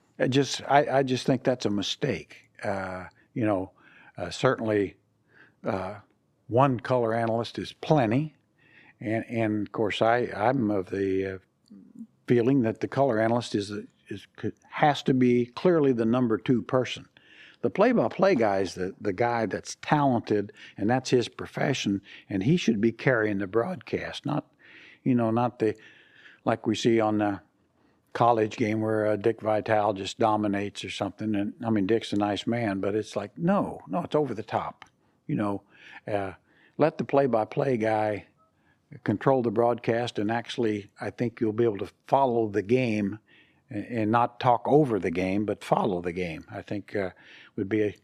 I just I, I just think that's a mistake. Uh, you know, uh, certainly, uh, one color analyst is plenty, and and of course I, I'm of the uh, Feeling that the color analyst is is has to be clearly the number two person, the play-by-play guy is the the guy that's talented and that's his profession and he should be carrying the broadcast, not, you know, not the, like we see on the college game where uh, Dick Vital just dominates or something. And I mean, Dick's a nice man, but it's like no, no, it's over the top, you know. Uh, let the play-by-play guy control the broadcast and actually i think you'll be able to follow the game and not talk over the game but follow the game i think uh, would be a,